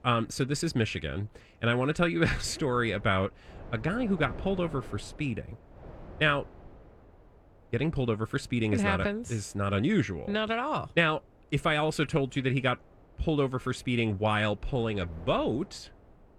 um so this is michigan and i want to tell you a story about a guy who got pulled over for speeding now Getting pulled over for speeding it is happens. not a, is not unusual. Not at all. Now, if I also told you that he got pulled over for speeding while pulling a boat,